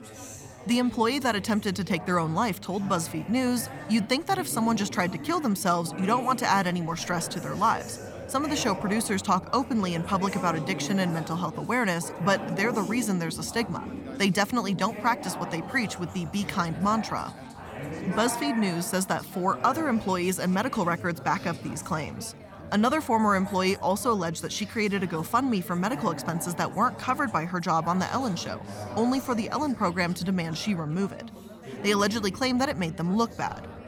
The employee that attempted to take their own life told BuzzFeed News, You'd think that if someone just tried to kill themselves, you don't want to add any more stress to their lives. Some of the show producers talk openly in public about addiction and mental health awareness, but they're the reason there's a stigma. They definitely don't practice what they preach with the be kind mantra. BuzzFeed News says that four other employees and medical records back up these claims. Another former employee also alleged that she created a GoFundMe for medical expenses that weren't covered by her job on The Ellen Show. Only for the Ellen program to demand she remove it. They allegedly claimed that it made them look bad.